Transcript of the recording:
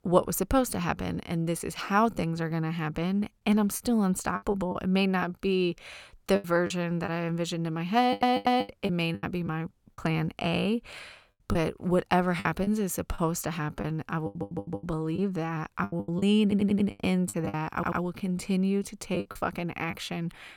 what was supposed to happen. And this is how things are going to happen. And I'm still unstoppable. It may not be the version that I envisioned in my head. It may not be my plan A, but whatever happens is supposed to happen. I will believe that. I will lean into that. I will continue to take fucking action